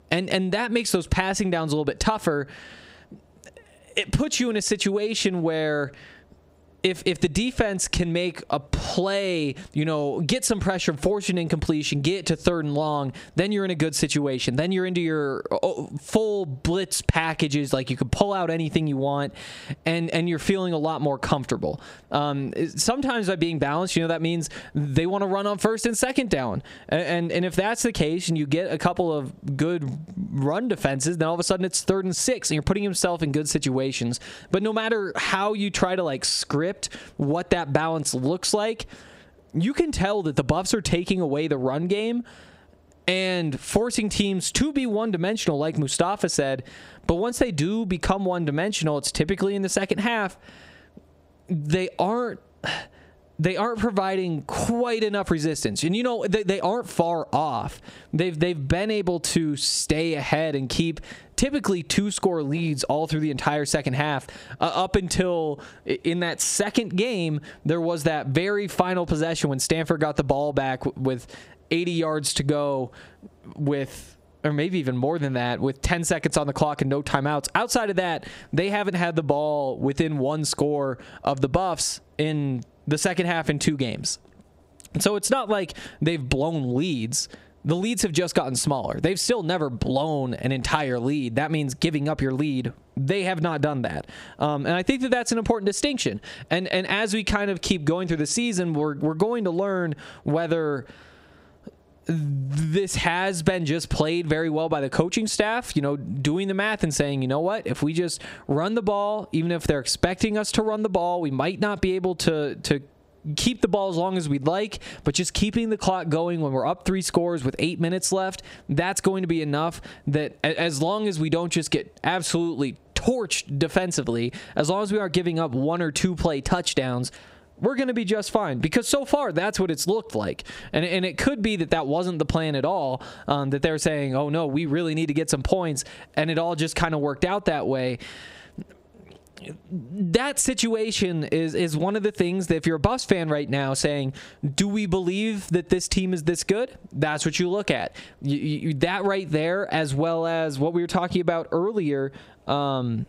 and and that makes those passing downs a little bit tougher it puts you in a situation where if, if the defense can make a play, you know, get some pressure, force an incompletion, get to third and long, then you're in a good situation. Then you're into your full blitz packages. Like you can pull out anything you want and and you're feeling a lot more comfortable. Um Sometimes by being balanced, you know, that means they want to run on first and second down. And, and if that's the case and you get a couple of good run defenses then all of a sudden it's 3rd and 6 and you're putting yourself in good situations but no matter how you try to like script what that balance looks like you can tell that the buffs are taking away the run game and forcing teams to be one dimensional like Mustafa said but once they do become one dimensional it's typically in the second half they aren't they aren't providing quite enough resistance and you know they they aren't far off They've, they've been able to stay ahead and keep typically two score leads all through the entire second half uh, up until in that second game. There was that very final possession when Stanford got the ball back w- with 80 yards to go, with or maybe even more than that, with 10 seconds on the clock and no timeouts. Outside of that, they haven't had the ball within one score of the buffs in the second half in two games. So it's not like they've blown leads. The leads have just gotten smaller. They've still never blown an entire lead. That means giving up your lead. They have not done that. Um, and I think that that's an important distinction. And and as we kind of keep going through the season, we're, we're going to learn whether this has been just played very well by the coaching staff, you know, doing the math and saying, you know what, if we just run the ball, even if they're expecting us to run the ball, we might not be able to. to Keep the ball as long as we'd like, but just keeping the clock going when we're up three scores with eight minutes left, that's going to be enough that as long as we don't just get absolutely torched defensively, as long as we aren't giving up one or two play touchdowns, we're going to be just fine. Because so far, that's what it's looked like. And it could be that that wasn't the plan at all, um, that they're saying, oh no, we really need to get some points. And it all just kind of worked out that way. That situation is is one of the things that if you're a bus fan right now saying, "Do we believe that this team is this good?" That's what you look at. You, you, that right there, as well as what we were talking about earlier, um,